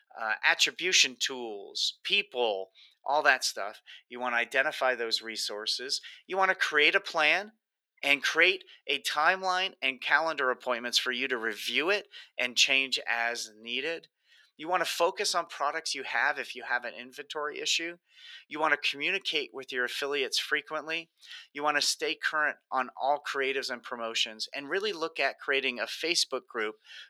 attribution tools, people, all that stuff. You want to identify those resources. You want to create a plan. And create a timeline and calendar appointments for you to review it and change as needed. You wanna focus on products you have if you have an inventory issue. You wanna communicate with your affiliates frequently. You wanna stay current on all creatives and promotions, and really look at creating a Facebook group